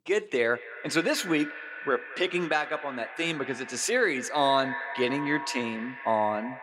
get there? And so this week, we're picking back up on that theme because it's a series on getting your team on